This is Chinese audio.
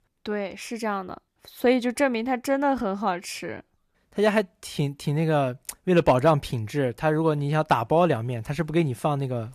。对，是这样的。所以就证明它真的很好吃，他家还挺挺那个，为了保障品质，他如果你想打包凉面，他是不给你放那个